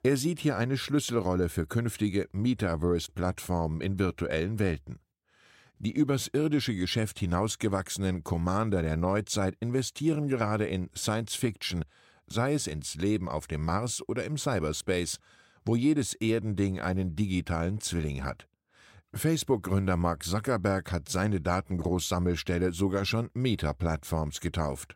Er sieht hier eine Schlüsselrolle für künftige Metaverse-Plattformen in virtuellen Welten. Die übers irdische Geschäft hinausgewachsenen Commander der Neuzeit investieren gerade in Science-Fiction, sei es ins Leben auf dem Mars oder im Cyberspace, wo jedes Erdending einen digitalen Zwilling hat. Facebook-Gründer Mark Zuckerberg hat seine Datengroßsammelstelle sogar schon Meta-Plattforms getauft.